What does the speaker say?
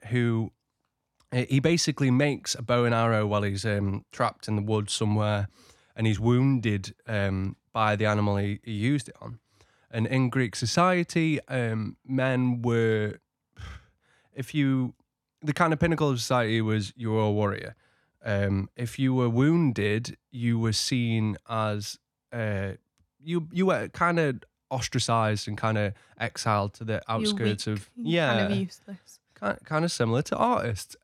who he basically makes a bow and arrow while he's um, trapped in the woods somewhere and he's wounded um, by the animal he, he used it on. And in Greek society, um, men were, if you, the kind of pinnacle of society was you were a warrior. Um, if you were wounded, you were seen as a. Uh, you, you were kind of ostracized and kind of exiled to the outskirts weak, of yeah kind of useless kind kind of similar to artists